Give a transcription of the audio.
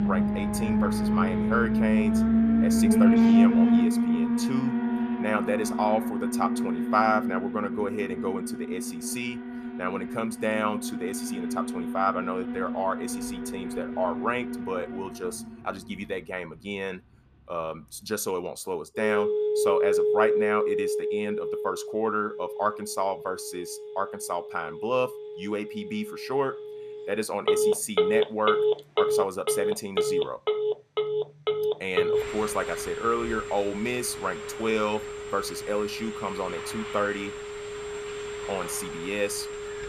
ranked 18 versus miami hurricanes at 6.30 p.m on espn2 now that is all for the top 25 now we're going to go ahead and go into the sec now when it comes down to the sec in the top 25 i know that there are sec teams that are ranked but we'll just i'll just give you that game again um, just so it won't slow us down so as of right now it is the end of the first quarter of arkansas versus arkansas pine bluff uapb for short that is on SEC Network. Arkansas was up seventeen to zero, and of course, like I said earlier, Ole Miss, ranked twelve, versus LSU comes on at two thirty on CBS.